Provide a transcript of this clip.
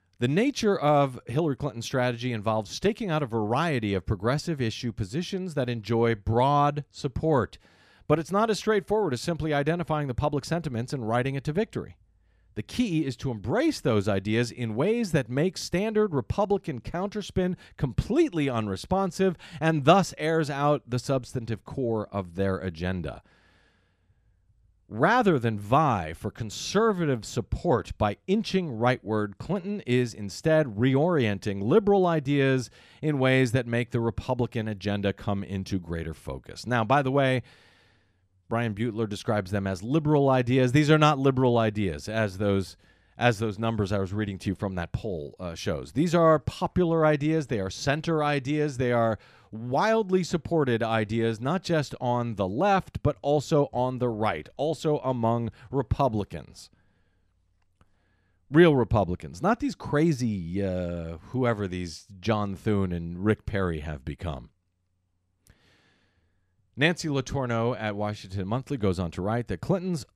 the nature of Hillary Clinton's strategy involves staking out a variety of progressive issue positions that enjoy broad support. But it's not as straightforward as simply identifying the public sentiments and writing it to victory. The key is to embrace those ideas in ways that make standard Republican counterspin completely unresponsive and thus airs out the substantive core of their agenda. Rather than vie for conservative support by inching rightward, Clinton is instead reorienting liberal ideas in ways that make the Republican agenda come into greater focus. Now, by the way, Brian Butler describes them as liberal ideas. These are not liberal ideas, as those as those numbers I was reading to you from that poll uh, shows. These are popular ideas. They are center ideas. They are. Wildly supported ideas, not just on the left, but also on the right, also among Republicans. Real Republicans, not these crazy, uh, whoever these John Thune and Rick Perry have become. Nancy Latourneau at Washington Monthly goes on to write that Clinton's